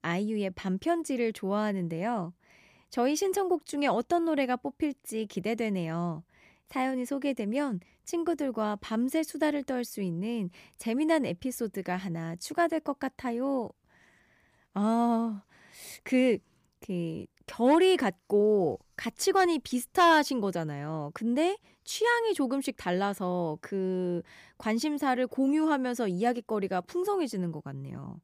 아이유의 반편지를 좋아하는데요. 저희 신청곡 중에 어떤 노래가 뽑힐지 기대되네요. 사연이 소개되면 친구들과 밤새 수다를 떨수 있는 재미난 에피소드가 하나 추가될 것 같아요. 아, 그, 그, 결이 같고, 가치관이 비슷하신 거잖아요. 근데 취향이 조금씩 달라서 그 관심사를 공유하면서 이야기거리가 풍성해지는 것 같네요.